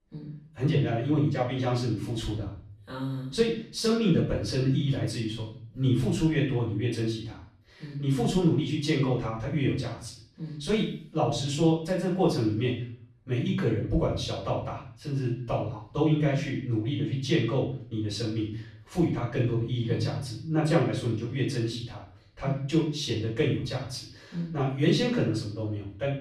，很简单了，因为你家冰箱是你付出的啊、嗯。所以生命的本身的意义来自于说，你付出越多，你越珍惜它、嗯。你付出努力去建构它，它越有价值。嗯，所以老实说，在这个过程里面，每一个人不管小到大，甚至到老，都应该去努力的去建构你的生命。赋予它更多的意义跟价值，嗯、那这样来说，你就越珍惜它，它、嗯、就显得更有价值、嗯。那原先可能什么都没有，但